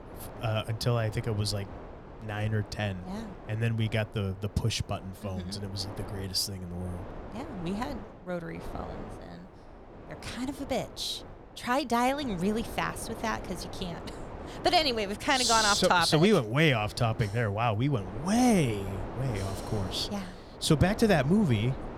until I think I was like nine or ten. Yeah. And then we got the the push button phones, mm-hmm. and it was like the greatest thing in the world. Yeah, we had rotary phones and. They're kind of a bitch. Try dialing really fast with that because you can't. but anyway, we've kind of gone off so, topic. So we went way off topic there. Wow, we went way, way off course. Yeah. So back to that movie.